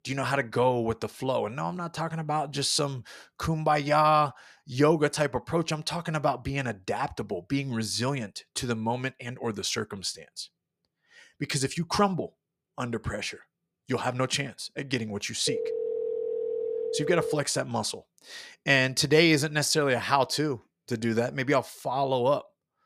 do you know how to go with the flow and no i'm not talking about just some kumbaya yoga type approach i'm talking about being adaptable being resilient to the moment and or the circumstance because if you crumble under pressure you'll have no chance at getting what you seek so you've got to flex that muscle. And today isn't necessarily a how to to do that. Maybe I'll follow up